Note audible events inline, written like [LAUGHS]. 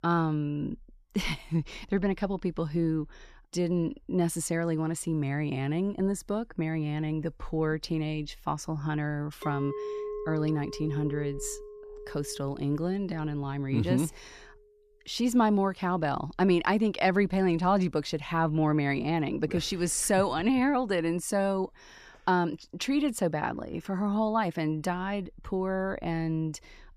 Um, [LAUGHS] there have been a couple people who didn't necessarily want to see Mary Anning in this book. Mary Anning, the poor teenage fossil hunter from early nineteen hundreds. Coastal England down in Lyme Regis. Mm-hmm. She's my more cowbell. I mean, I think every paleontology book should have more Mary Anning because [LAUGHS] she was so unheralded and so um, treated so badly for her whole life and died poor and